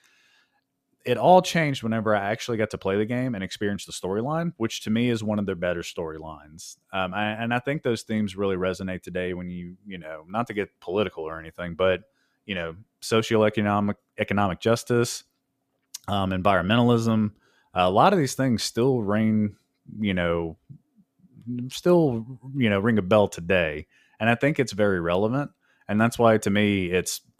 It all changed whenever I actually got to play the game and experience the storyline, which to me is one of their better storylines. Um, and I think those themes really resonate today when you you know not to get political or anything, but you know socioeconomic economic justice, um, environmentalism. Uh, a lot of these things still reign you know still you know ring a bell today. And I think it's very relevant, and that's why to me it's